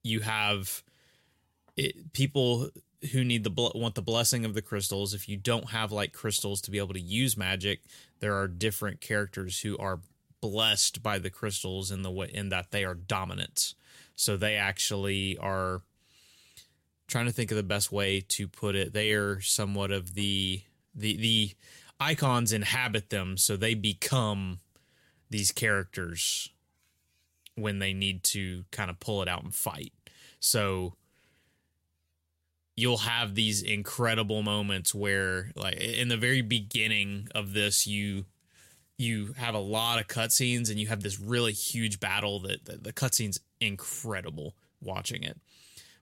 you have it, people who need the want the blessing of the crystals if you don't have like crystals to be able to use magic there are different characters who are blessed by the crystals in the way in that they are dominant so they actually are trying to think of the best way to put it they are somewhat of the the the icons inhabit them so they become these characters when they need to kind of pull it out and fight so you'll have these incredible moments where like in the very beginning of this you you have a lot of cutscenes and you have this really huge battle that, that the cutscenes incredible watching it